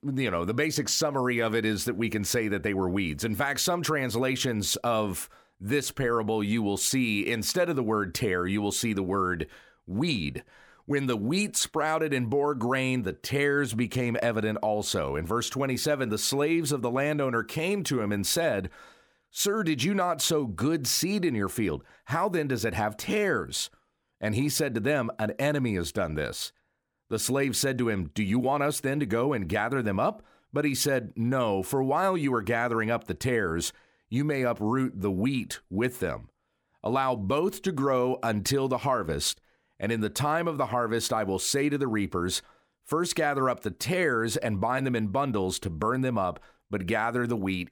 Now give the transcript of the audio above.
you know, the basic summary of it is that we can say that they were weeds. In fact, some translations of this parable you will see instead of the word tear, you will see the word weed. When the wheat sprouted and bore grain, the tares became evident also. In verse 27, the slaves of the landowner came to him and said, Sir, did you not sow good seed in your field? How then does it have tares? And he said to them, An enemy has done this. The slave said to him, Do you want us then to go and gather them up? But he said, No, for while you are gathering up the tares, you may uproot the wheat with them. Allow both to grow until the harvest, and in the time of the harvest, I will say to the reapers, First gather up the tares and bind them in bundles to burn them up, but gather the wheat